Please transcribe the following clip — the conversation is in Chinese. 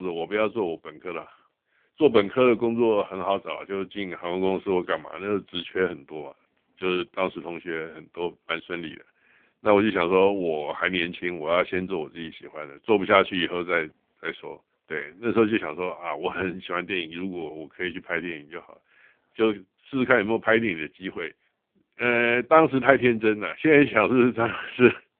作，我不要做我本科了。做本科的工作很好找，就进航空公司或干嘛，那时、个、候职缺很多、啊、就是当时同学很都蛮顺利的。那我就想说，我还年轻，我要先做我自己喜欢的，做不下去以后再再说。对，那时候就想说啊，我很喜欢电影，如果我可以去拍电影就好就试试看有没有拍电影的机会。呃，当时太天真了，现在想是真的是。